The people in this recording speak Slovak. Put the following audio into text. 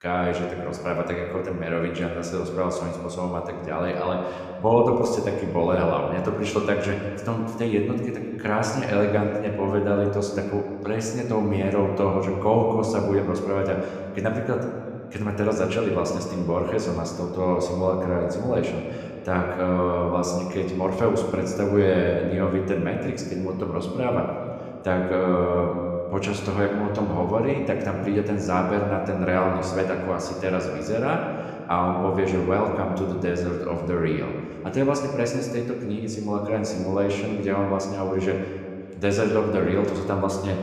že tak rozpráva, tak ako ten Merovin, že on ja zase rozprával svojím spôsobom a tak ďalej, ale bolo to proste taký bolé hlavu. Mne to prišlo tak, že v, tom, v tej jednotke tak krásne, elegantne povedali to takou presne tou mierou toho, že koľko sa budem rozprávať. A keď napríklad, keď sme teraz začali vlastne s tým Borgesom a s touto Simulacra and Simulation, tak vlastne keď Morpheus predstavuje Neovi ten Matrix, keď mu o tom rozpráva tak počas toho, jak mu o tom hovorí, tak tam príde ten záber na ten reálny svet, ako asi teraz vyzerá a on povie, že welcome to the desert of the real. A to je vlastne presne z tejto knihy Simulacra and Simulation, kde on vlastne hovorí, že... Desert of the Real, to sa tam vlastne